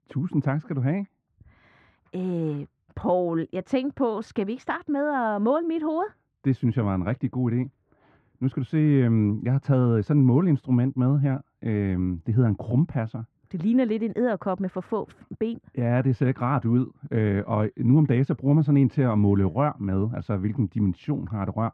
Tusind tak skal du have. Æh, Paul, jeg tænkte på, skal vi ikke starte med at måle mit hoved? Det synes jeg var en rigtig god idé. Nu skal du se, jeg har taget sådan et måleinstrument med her. Det hedder en krumpasser. Det ligner lidt en æderkop med for få ben. Ja, det ser ikke rart ud. Øh, og nu om dagen, så bruger man sådan en til at måle rør med, altså hvilken dimension har det rør.